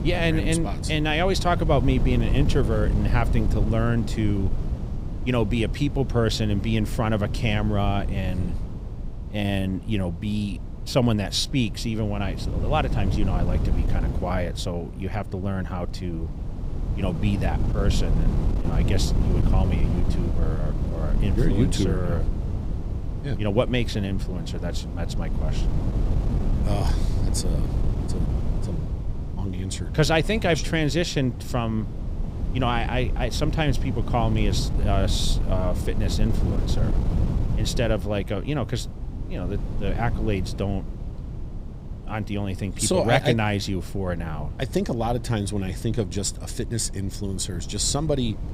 yeah and and, spots. and i always talk about me being an introvert and having to learn to you know be a people person and be in front of a camera and mm-hmm. and you know be someone that speaks even when i so a lot of times you know i like to be kind of quiet so you have to learn how to you know be that person and you know i guess you would call me a youtuber or or influencer You're a YouTuber, or, yeah. Yeah. you know what makes an influencer? That's that's my question. Oh, uh, that's a that's a that's a long answer. Because I think question. I've transitioned from, you know, I, I, I sometimes people call me a, a, a fitness influencer instead of like a you know because you know the the accolades don't aren't the only thing people so recognize I, you for now. I think a lot of times when I think of just a fitness influencer is just somebody